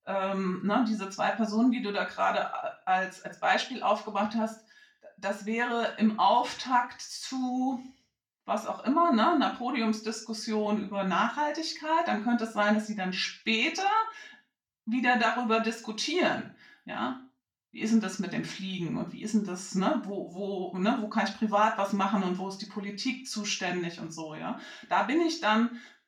ähm, ne, diese zwei Personen, die du da gerade als, als Beispiel aufgebracht hast, das wäre im Auftakt zu was auch immer, ne, einer Podiumsdiskussion über Nachhaltigkeit, dann könnte es sein, dass sie dann später wieder darüber diskutieren, ja, wie ist denn das mit dem Fliegen und wie ist denn das, ne, wo, wo, ne, wo kann ich privat was machen und wo ist die Politik zuständig und so, ja, da bin ich dann